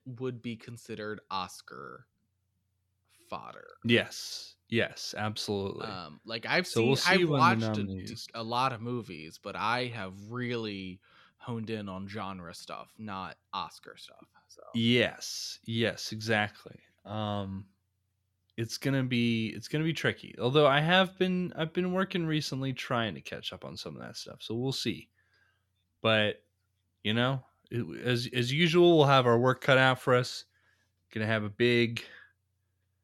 would be considered oscar fodder yes Yes, absolutely. Um, like I've seen, so we'll see I've watched a, a lot of movies, but I have really honed in on genre stuff, not Oscar stuff. So. Yes, yes, exactly. Um, it's gonna be it's gonna be tricky. Although I have been, I've been working recently trying to catch up on some of that stuff. So we'll see. But you know, it, as as usual, we'll have our work cut out for us. Gonna have a big.